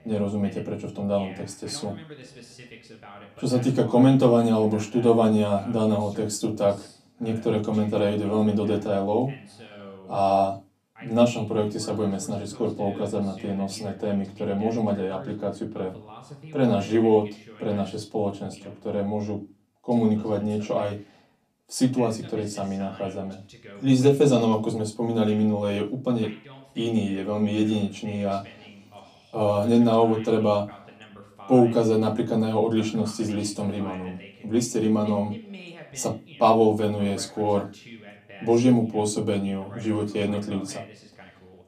nerozumiete, prečo v tom danom texte sú. Čo sa týka komentovania alebo študovania daného textu, tak... Niektoré komentáre idú veľmi do detajlov a v našom projekte sa budeme snažiť skôr poukázať na tie nosné témy, ktoré môžu mať aj aplikáciu pre, pre náš život, pre naše spoločenstvo, ktoré môžu komunikovať niečo aj v situácii, v ktorej sa my nachádzame. List Defesanov, ako sme spomínali minule, je úplne iný, je veľmi jedinečný a hneď na ovo treba poukázať napríklad na jeho odlišnosti s listom Rimanom. V liste Rimanom sa Pavol venuje skôr Božiemu pôsobeniu v živote jednotlivca.